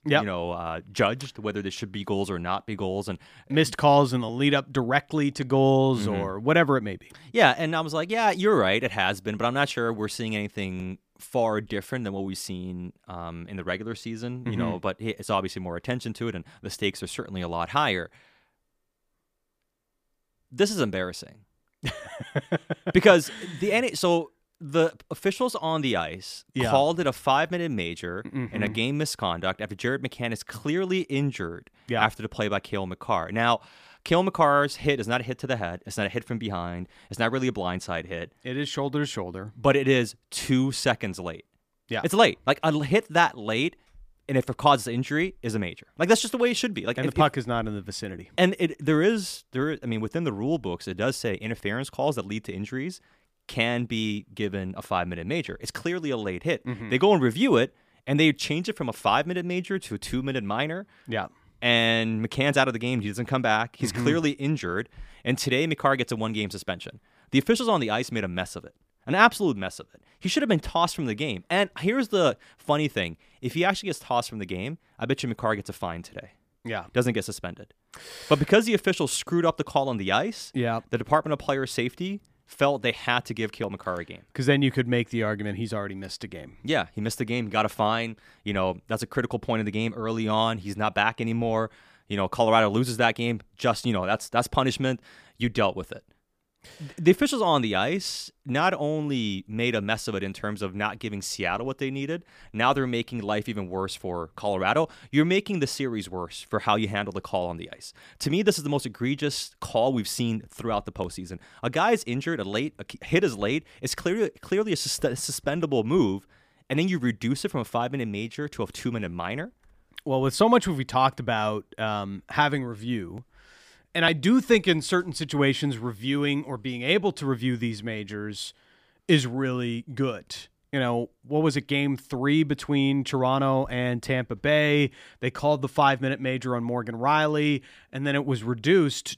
yep. you know, uh, judged whether they should be goals or not be goals, and missed and, calls in the lead up directly to goals mm-hmm. or whatever it may be. Yeah, and I was like, yeah, you're right, it has been, but I'm not sure we're seeing anything far different than what we've seen um, in the regular season, mm-hmm. you know. But it's obviously more attention to it, and the stakes are certainly a lot higher. This is embarrassing, because the anti- so the officials on the ice yeah. called it a five minute major mm-hmm. and a game misconduct after Jared McCann is clearly injured yeah. after the play by Kale McCarr. Now, kyle McCarr's hit is not a hit to the head. It's not a hit from behind. It's not really a blindside hit. It is shoulder to shoulder, but it is two seconds late. Yeah, it's late. Like a hit that late. And if it causes injury, is a major. Like that's just the way it should be. Like and if, the puck if, is not in the vicinity. And it, there is, there. Is, I mean, within the rule books, it does say interference calls that lead to injuries can be given a five minute major. It's clearly a late hit. Mm-hmm. They go and review it, and they change it from a five minute major to a two minute minor. Yeah. And McCann's out of the game. He doesn't come back. He's mm-hmm. clearly injured. And today, McCarr gets a one game suspension. The officials on the ice made a mess of it. An absolute mess of it. He should have been tossed from the game. And here's the funny thing: if he actually gets tossed from the game, I bet you McCarr gets a fine today. Yeah. Doesn't get suspended. But because the officials screwed up the call on the ice, yeah. The Department of Player Safety felt they had to give Kill McCarr a game. Because then you could make the argument he's already missed a game. Yeah, he missed a game. Got a fine. You know, that's a critical point of the game early on. He's not back anymore. You know, Colorado loses that game. Just you know, that's that's punishment. You dealt with it. The officials on the ice not only made a mess of it in terms of not giving Seattle what they needed, now they're making life even worse for Colorado. You're making the series worse for how you handle the call on the ice. To me, this is the most egregious call we've seen throughout the postseason. A guy is injured, a late a hit is late, it's clearly, clearly a, sus- a suspendable move, and then you reduce it from a five minute major to a two minute minor. Well, with so much we've talked about um, having review. And I do think in certain situations, reviewing or being able to review these majors is really good. You know, what was it? Game three between Toronto and Tampa Bay. They called the five minute major on Morgan Riley, and then it was reduced